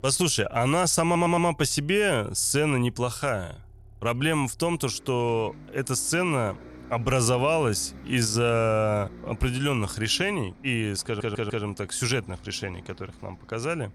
Послушай, она сама по себе сцена неплохая. Проблема в том, что эта сцена образовалась из-за определенных решений и, скажем так, сюжетных решений, которых нам показали.